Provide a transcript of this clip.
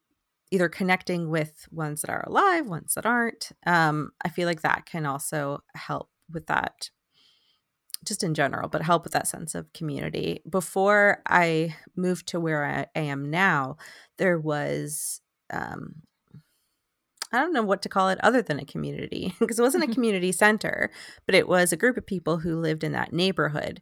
either connecting with ones that are alive, ones that aren't. Um, I feel like that can also help with that, just in general, but help with that sense of community. Before I moved to where I am now, there was. Um, I don't know what to call it other than a community because it wasn't mm-hmm. a community center, but it was a group of people who lived in that neighborhood.